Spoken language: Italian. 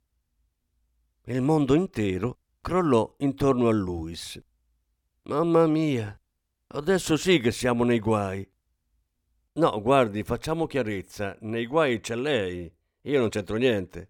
E il mondo intero crollò intorno a Luis. Mamma mia, adesso sì che siamo nei guai. No, guardi, facciamo chiarezza, nei guai c'è lei, io non c'entro niente.